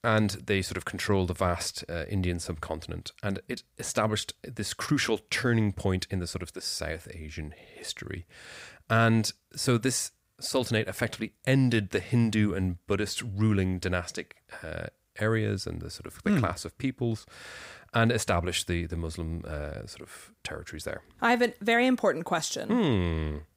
and they sort of controlled the vast uh, indian subcontinent and it established this crucial turning point in the sort of the south asian history and so this sultanate effectively ended the hindu and buddhist ruling dynastic uh, areas and the sort of the mm. class of peoples and establish the the muslim uh, sort of territories there i have a very important question mm.